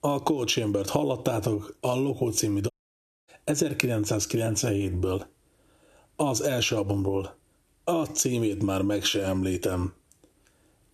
A Cold halladtátok hallattátok a Loco című dallal 1997-ből. Az első albumról. A címét már meg se említem.